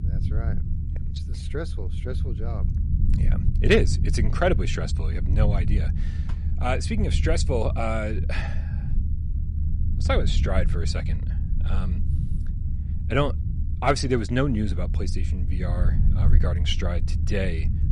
That's right. Him. it's a stressful stressful job yeah it is it's incredibly stressful you have no idea uh, speaking of stressful uh let's talk about stride for a second um, i don't obviously there was no news about playstation vr uh, regarding stride today